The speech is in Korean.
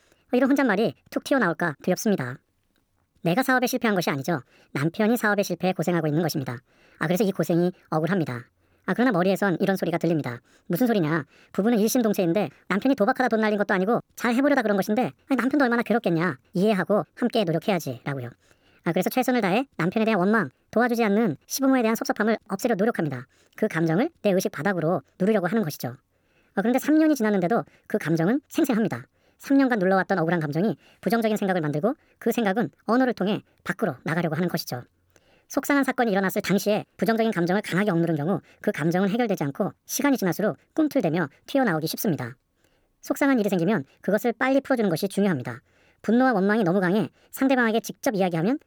이런 혼잣말이 툭 튀어나올까 두렵습니다. 내가 사업에 실패한 것이 아니죠. 남편이 사업에 실패해 고생하고 있는 것입니다. 아, 그래서 이 고생이 억울합니다. 아, 그러나 머리에선 이런 소리가 들립니다. 무슨 소리냐. 부부는 일심동체인데 남편이 도박하다 돈 날린 것도 아니고 잘 해보려다 그런 것인데, 아니, 남편도 얼마나 괴롭겠냐. 이해하고 함께 노력해야지라고요. 아, 그래서 최선을 다해 남편에 대한 원망, 도와주지 않는 시부모에 대한 섭섭함을 없애려 노력합니다. 그 감정을 내 의식 바닥으로 누르려고 하는 것이죠. 그런데 (3년이) 지났는데도 그 감정은 생생합니다. (3년간) 눌러왔던 억울한 감정이 부정적인 생각을 만들고 그 생각은 언어를 통해 밖으로 나가려고 하는 것이죠. 속상한 사건이 일어났을 당시에 부정적인 감정을 강하게 억누른 경우 그 감정은 해결되지 않고 시간이 지날수록 꿈틀대며 튀어나오기 쉽습니다. 속상한 일이 생기면 그것을 빨리 풀어주는 것이 중요합니다. 분노와 원망이 너무 강해 상대방에게 직접 이야기하면